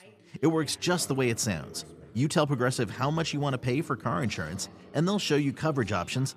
It works just the way it sounds. You tell Progressive how much you want to pay for car insurance, and they'll show you coverage options